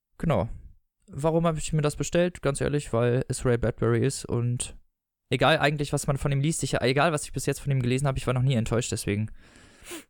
Genau. Warum habe ich mir das bestellt? Ganz ehrlich, weil es Ray Bradbury ist und egal eigentlich, was man von ihm liest. Ich, egal, was ich bis jetzt von ihm gelesen habe, ich war noch nie enttäuscht. Deswegen.